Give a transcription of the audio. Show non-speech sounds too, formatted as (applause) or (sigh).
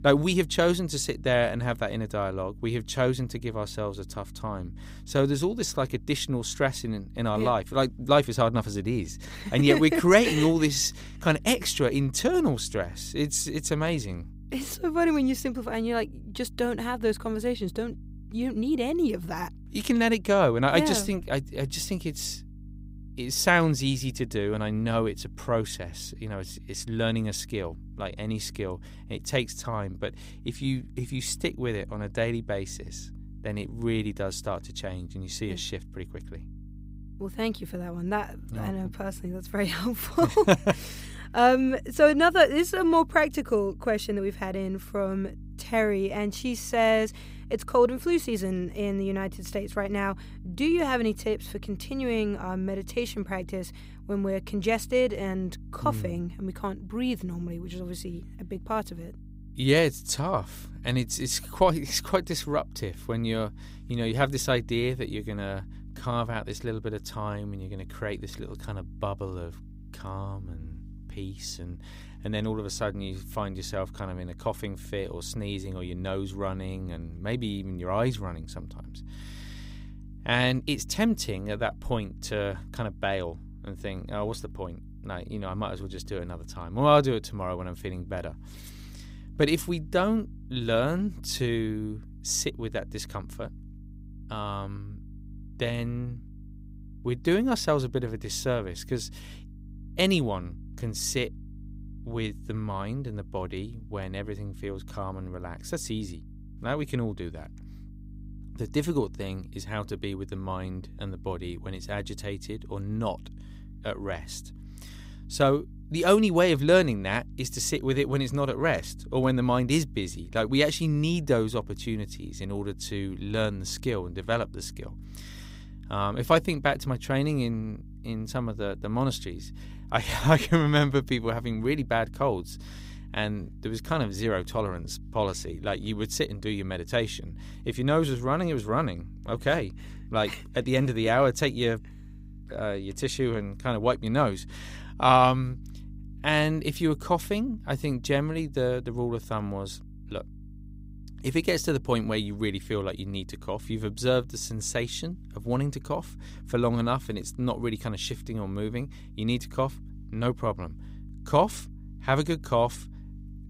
like we have chosen to sit there and have that inner dialogue we have chosen to give ourselves a tough time so there's all this like additional stress in in our yeah. life like life is hard enough as it is and yet we're creating all this kind of extra internal stress it's it's amazing it's so funny when you simplify and you like just don't have those conversations don't you don't need any of that you can let it go and i, yeah. I just think I, I just think it's it sounds easy to do and i know it's a process you know it's it's learning a skill like any skill it takes time but if you if you stick with it on a daily basis then it really does start to change and you see a shift pretty quickly well thank you for that one that You're i welcome. know personally that's very helpful (laughs) (laughs) um so another this is a more practical question that we've had in from terry and she says it's cold and flu season in the United States right now. Do you have any tips for continuing our meditation practice when we're congested and coughing mm. and we can't breathe normally, which is obviously a big part of it? Yeah, it's tough. And it's, it's, quite, it's quite disruptive when you're, you know, you have this idea that you're going to carve out this little bit of time and you're going to create this little kind of bubble of calm and peace and... And then all of a sudden, you find yourself kind of in a coughing fit or sneezing or your nose running, and maybe even your eyes running sometimes. And it's tempting at that point to kind of bail and think, oh, what's the point? Like, no, you know, I might as well just do it another time. Or I'll do it tomorrow when I'm feeling better. But if we don't learn to sit with that discomfort, um, then we're doing ourselves a bit of a disservice because anyone can sit. With the mind and the body when everything feels calm and relaxed. That's easy. Now we can all do that. The difficult thing is how to be with the mind and the body when it's agitated or not at rest. So the only way of learning that is to sit with it when it's not at rest or when the mind is busy. Like we actually need those opportunities in order to learn the skill and develop the skill. Um, if I think back to my training in, in some of the, the monasteries, I, I can remember people having really bad colds, and there was kind of zero tolerance policy. Like you would sit and do your meditation. If your nose was running, it was running. Okay, like at the end of the hour, take your uh, your tissue and kind of wipe your nose. Um, and if you were coughing, I think generally the the rule of thumb was. If it gets to the point where you really feel like you need to cough, you've observed the sensation of wanting to cough for long enough and it's not really kind of shifting or moving. You need to cough, no problem. Cough, have a good cough,